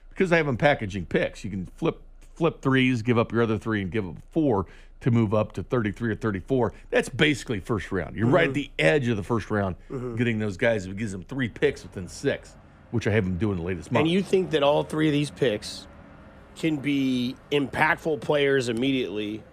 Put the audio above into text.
because I have them packaging picks. You can flip flip threes, give up your other three, and give them four to move up to 33 or 34. That's basically first round. You're mm-hmm. right at the edge of the first round mm-hmm. getting those guys who gives them three picks within six. Which I have them doing the latest month. And you think that all three of these picks can be impactful players immediately